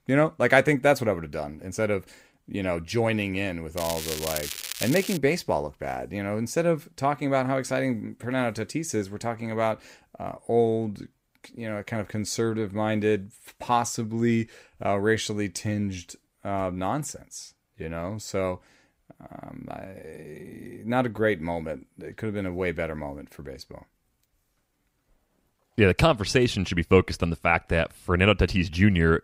you know, like I think that's what I would have done instead of you know joining in with all the like and making baseball look bad. You know, instead of talking about how exciting Fernando Tatis is, we're talking about uh, old, you know, kind of conservative-minded, possibly uh, racially tinged. Uh, nonsense, you know. So, um, I, not a great moment. It could have been a way better moment for baseball. Yeah, the conversation should be focused on the fact that Fernando Tatis Jr.